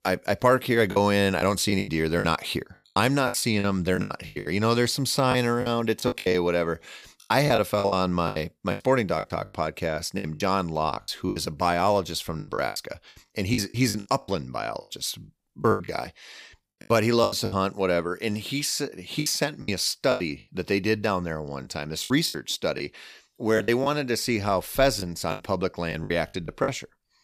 I, I park here, I go in, I don't see any deer. They're not here. I'm not seeing them, they're not here. You know, there's some sign around, it's okay, whatever. I had a fellow on my my sporting dog talk podcast named John Locks, who is a biologist from Nebraska. And he's he's an upland biologist, bird guy. But he loves to hunt, whatever. And he he sent me a study that they did down there one time, this research study where they wanted to see how pheasants on public land reacted to pressure